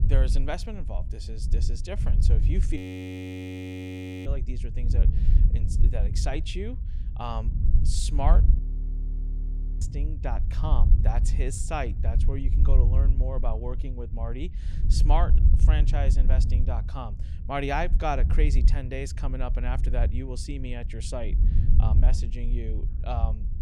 there is investment involved this is this is different so if you feel feel like these are things that in, that excite you um smartfranchiseinvesting.com that's his site that's where you can go to learn more about working with marty smartfranchiseinvesting.com marty i've got a crazy 10 days coming up and after that you will see me at your site uh, messaging you um,